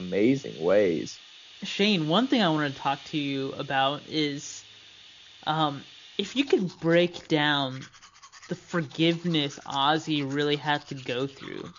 ways. Shane, one thing I want to talk to you about is um, if you could break down the forgiveness Ozzy really had to go through,